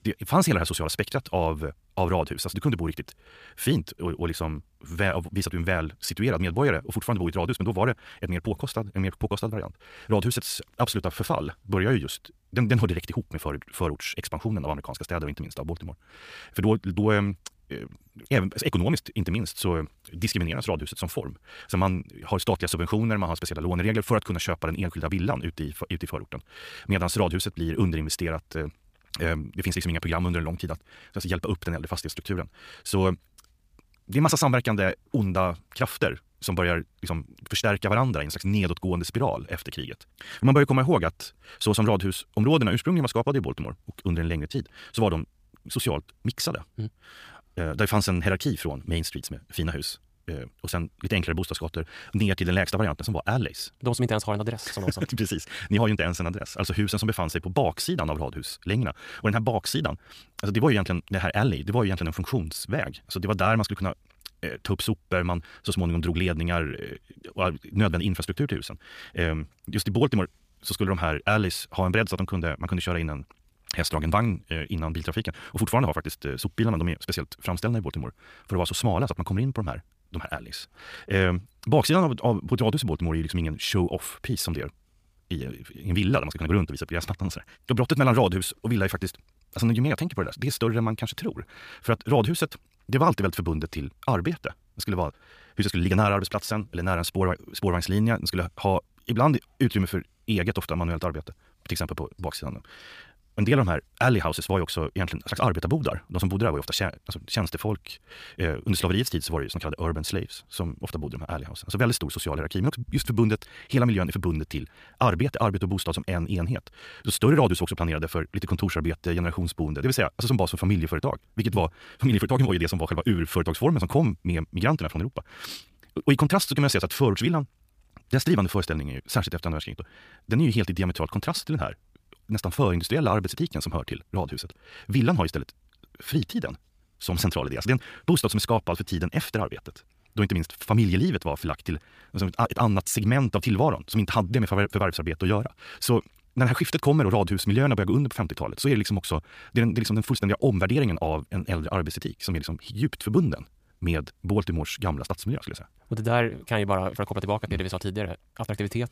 Det fanns hela det här sociala spektrat av, av radhus. Alltså, du kunde bo riktigt fint och, och liksom vä, visa att du är en välsituerad medborgare och fortfarande bo i ett radhus. Men då var det ett mer påkostad, en mer påkostad variant. Radhusets absoluta förfall börjar ju just... Den, den hör direkt ihop med förort, förortsexpansionen av amerikanska städer och inte minst av Baltimore. För då, då eh, även, alltså ekonomiskt inte minst, så diskrimineras radhuset som form. Så man har statliga subventioner, man har speciella låneregler för att kunna köpa den enskilda villan ute i, för, ut i förorten. Medan radhuset blir underinvesterat. Eh, eh, det finns liksom inga program under en lång tid att alltså, hjälpa upp den äldre fastighetsstrukturen. Så det är massa samverkande onda krafter som börjar liksom förstärka varandra i en slags nedåtgående spiral efter kriget. Man börjar komma ihåg att så som radhusområdena ursprungligen var skapade i Baltimore och under en längre tid så var de socialt mixade. Mm. Där fanns en hierarki från main streets med fina hus och sen lite enklare bostadsgator ner till den lägsta varianten som var alleys. De som inte ens har en adress som någon som... Precis, ni har ju inte ens en adress. Alltså husen som befann sig på baksidan av radhuslängorna. Och den här baksidan, alltså det var ju egentligen det här alley, det var ju egentligen en funktionsväg. Alltså det var där man skulle kunna eh, ta upp sopor, man så småningom drog ledningar eh, och nödvändig infrastruktur till husen. Eh, just i Baltimore så skulle de här alleys ha en bredd så att de kunde, man kunde köra in en hästdragen vagn eh, innan biltrafiken. Och fortfarande har faktiskt eh, sopbilarna, de är speciellt framställda i Baltimore, för att vara så smala så att man kommer in på de här, de här alleys. Eh, baksidan av, av, på ett radhus i Baltimore är ju liksom ingen show-off-piece som det är i, i en villa där man ska kunna gå runt och visa upp gräsmattan och så där. Brottet mellan radhus och villa är faktiskt Alltså ju mer jag tänker på det där, det är större man kanske tror. För att radhuset, det var alltid väldigt förbundet till arbete. Det skulle vara, huset skulle ligga nära arbetsplatsen eller nära en spår, spårvagnslinje. Den skulle ha, ibland utrymme för eget, ofta manuellt arbete. Till exempel på baksidan. En del av de här Alleyhouses var ju också egentligen en slags arbetarbodar. De som bodde där var ju ofta tjä- alltså tjänstefolk. Eh, under slaveriets tid så var det ju så kallade urban slaves som ofta bodde i de här alleyhouses. Alltså väldigt stor social hierarki men också just förbundet. Hela miljön är förbundet till arbete, arbete och bostad som en enhet. Så större radhus var också planerade för lite kontorsarbete, generationsboende, det vill säga alltså som bas för familjeföretag. Vilket var, Familjeföretagen var ju det som var själva urföretagsformen som kom med migranterna från Europa. Och i kontrast så kan man säga så att förortsvillan, den drivande föreställning, är ju, särskilt efter andra världskriget, den är ju helt i diametral kontrast till den här nästan förindustriella arbetsetiken som hör till radhuset. Villan har ju istället fritiden som central idé. Alltså det är en bostad som är skapad för tiden efter arbetet då inte minst familjelivet var förlagt till ett annat segment av tillvaron som inte hade med förvärvsarbete att göra. Så när det här skiftet kommer och radhusmiljöerna börjar gå under på 50-talet så är det liksom också, det är, den, det är liksom den fullständiga omvärderingen av en äldre arbetsetik som är liksom djupt förbunden med Baltimores gamla stadsmiljö skulle jag säga. Och det där kan ju bara, för att koppla tillbaka till det, mm. det vi sa tidigare,